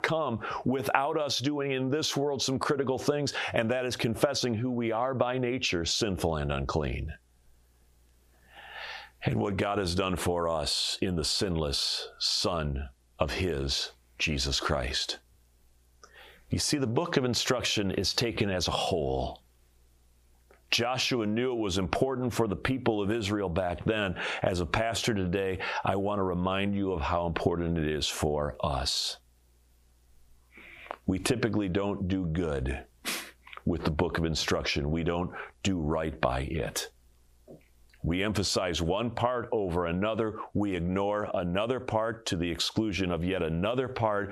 come without us doing in this world some critical things. And that is confessing who we are by nature, sinful and unclean. And what God has done for us in the sinless Son of His Jesus Christ. You see, the book of instruction is taken as a whole. Joshua knew it was important for the people of Israel back then. As a pastor today, I want to remind you of how important it is for us. We typically don't do good with the book of instruction, we don't do right by it. We emphasize one part over another, we ignore another part to the exclusion of yet another part,